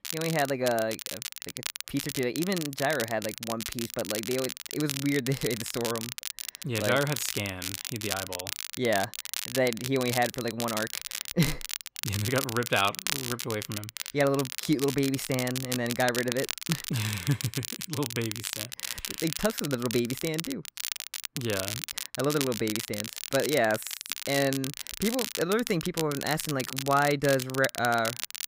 He only had like a, a like a piece or two. Like, even gyro had like one piece, but like they always, it was weird they had the, the store Yeah, like, Gyro had scan. He had the eyeball. Yeah, that he only had for like one arc. Yeah, and it got ripped out, ripped away from him. He had a little cute little baby stand, and then got rid of it. little baby stand. They tussled the little baby stand too. Yeah, I love the little baby stands. But yes, and people another thing people have been asking like, why does